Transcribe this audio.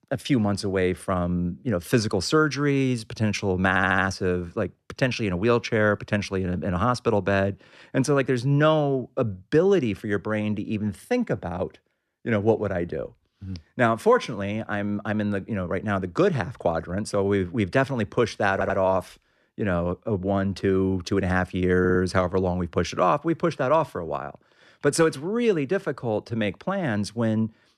A few months away from you know physical surgeries, potential massive like potentially in a wheelchair, potentially in a, in a hospital bed, and so like there's no ability for your brain to even think about you know what would I do. Mm-hmm. Now, fortunately I'm I'm in the you know right now the good half quadrant, so we've we've definitely pushed that off you know a one two two and a half years, however long we pushed it off, we push that off for a while. But so it's really difficult to make plans when.